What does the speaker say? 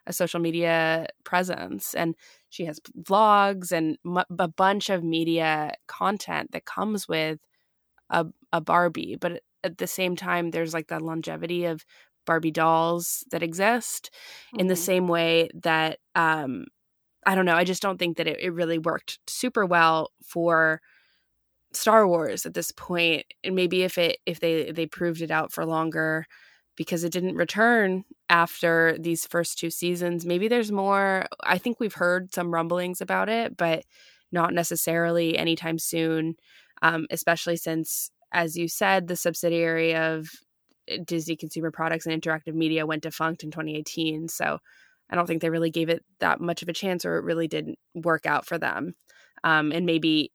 a social media presence. And she has vlogs and m- a bunch of media content that comes with a, a Barbie. But at the same time, there's like the longevity of Barbie dolls that exist mm-hmm. in the same way that, um, I don't know, I just don't think that it, it really worked super well for Star Wars at this point. And maybe if it if they they proved it out for longer because it didn't return after these first two seasons, maybe there's more I think we've heard some rumblings about it, but not necessarily anytime soon. Um, especially since as you said, the subsidiary of Disney Consumer Products and Interactive Media went defunct in twenty eighteen. So I don't think they really gave it that much of a chance, or it really didn't work out for them. Um, and maybe